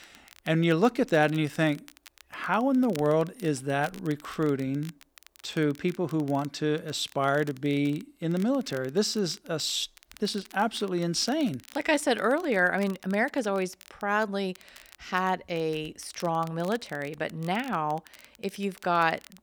and you look at that and you think how in the world is that recruiting to people who want to aspire to be in the military this is a, this is absolutely insane like i said earlier i mean america's always proudly had a strong military, but now if you've got,